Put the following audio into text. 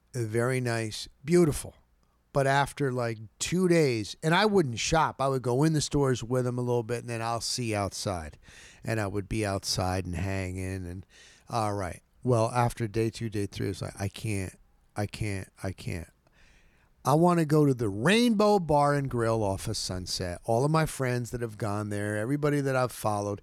very nice, beautiful. But after like two days, and I wouldn't shop. I would go in the stores with them a little bit, and then I'll see outside, and I would be outside and hanging. And all right, well, after day two, day three, it's like I can't, I can't, I can't. I want to go to the Rainbow Bar and Grill off of Sunset. All of my friends that have gone there, everybody that I've followed.